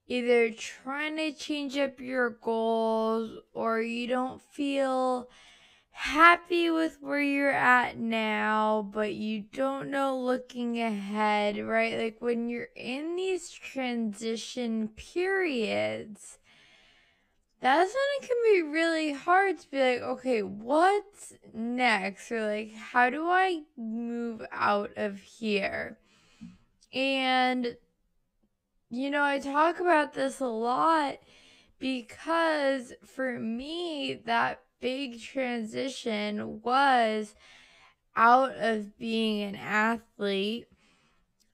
either trying to change up your goals or you don't feel happy with where you're at now, but you don't know looking ahead, right? Like when you're in these transition periods, that's when it can be really hard to be like, okay, what's next? Or like, how do I move out of here? And you know, I talk about this a lot because for me, that big transition was out of being an athlete.